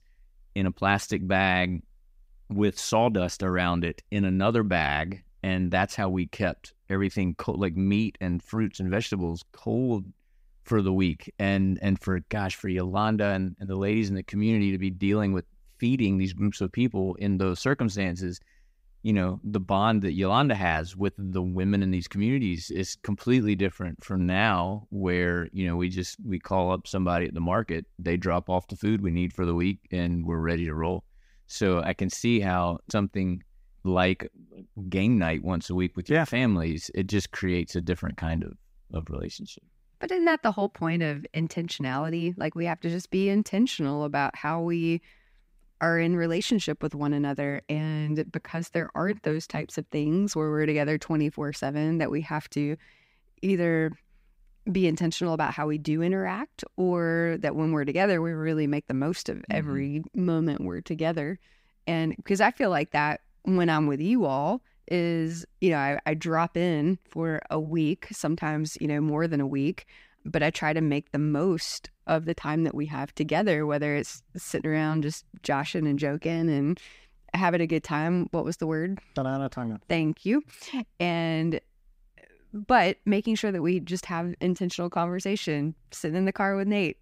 in a plastic bag with sawdust around it in another bag and that's how we kept Everything cold, like meat and fruits and vegetables cold for the week, and and for gosh for Yolanda and, and the ladies in the community to be dealing with feeding these groups of people in those circumstances, you know the bond that Yolanda has with the women in these communities is completely different from now, where you know we just we call up somebody at the market, they drop off the food we need for the week, and we're ready to roll. So I can see how something like game night once a week with yeah. your families it just creates a different kind of, of relationship but isn't that the whole point of intentionality like we have to just be intentional about how we are in relationship with one another and because there aren't those types of things where we're together 24 7 that we have to either be intentional about how we do interact or that when we're together we really make the most of mm-hmm. every moment we're together and because i feel like that when I'm with you all, is you know, I, I drop in for a week, sometimes you know, more than a week, but I try to make the most of the time that we have together, whether it's sitting around just joshing and joking and having a good time. What was the word? Thank you. And but making sure that we just have intentional conversation sitting in the car with nate